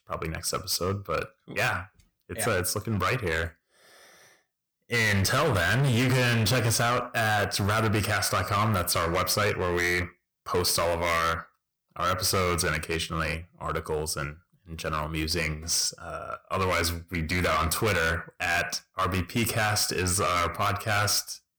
probably next episode but yeah it's yeah. Uh, it's looking bright here until then you can check us out at ratherbecast.com that's our website where we post all of our our episodes and occasionally articles and, and general musings. Uh, otherwise, we do that on Twitter at RBPcast is our podcast